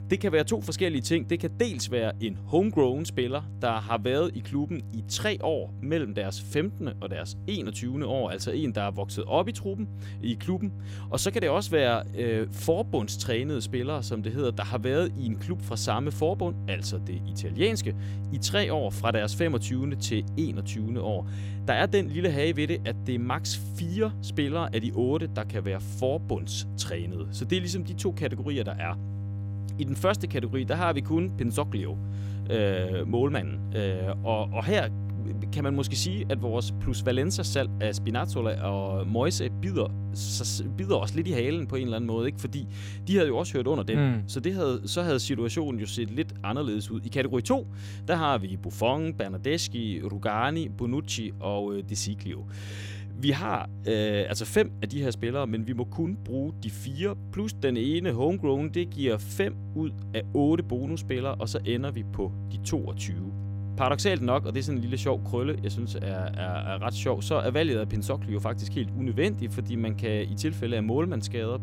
Det kan være to forskellige ting. Det kan dels være en homegrown spiller, der har været i klubben i tre år mellem deres 15. og deres 21. år. Altså en, der er vokset op i, truppen, i klubben. Og så kan det også være øh, forbundstrænede spillere, som det hedder, der har været i en klub fra samme forbund, altså det italienske, i tre år, fra deres 25. til 21. år. Der er den lille hage ved det, at det er maks. fire spillere af de 8, der kan være forbundstrænet. Så det er ligesom de to kategorier, der er. I den første kategori, der har vi kun Penzoglio, øh, målmanden. Øh, og, og her kan man måske sige, at vores plus Valenza-salg af Spinazzola og Moise bider så bider også lidt i halen på en eller anden måde, ikke, fordi de havde jo også hørt under dem, mm. så, det havde, så havde situationen jo set lidt anderledes ud. I kategori 2, der har vi Buffon, Bernadeschi, Rugani, Bonucci og De Ciclio. Vi har øh, altså fem af de her spillere, men vi må kun bruge de fire, plus den ene homegrown, det giver fem ud af otte bonusspillere, og så ender vi på de 22 paradoxalt nok, og det er sådan en lille sjov krølle, jeg synes er, er, er ret sjov, så er valget af Pinsokli jo faktisk helt unødvendigt, fordi man kan i tilfælde af målmandskader